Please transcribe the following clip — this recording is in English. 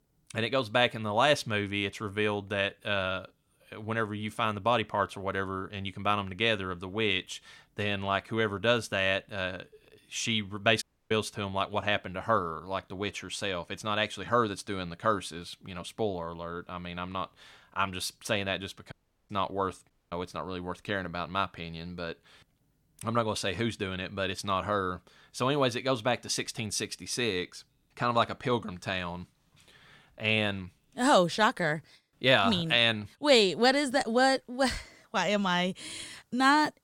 and it goes back in the last movie. It's revealed that uh, whenever you find the body parts or whatever and you combine them together of the witch, then like whoever does that, uh, she re- basically reveals to them like what happened to her, like the witch herself. It's not actually her that's doing the curses, you know, spoiler alert. I mean, I'm not. I'm just saying that just because not worth, know, it's not really worth caring about, in my opinion. But I'm not going to say who's doing it, but it's not her. So, anyways, it goes back to 1666, kind of like a pilgrim town. And oh, shocker! Yeah, mean. and wait, what is that? What? What? Why am I not?